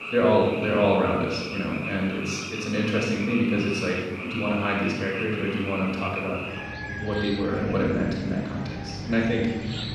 all—they're all around us, you know. And it's—it's it's an interesting thing because it's like, do you want to hide these characters, or do you want to talk about what they were and what it meant in that context? And I think,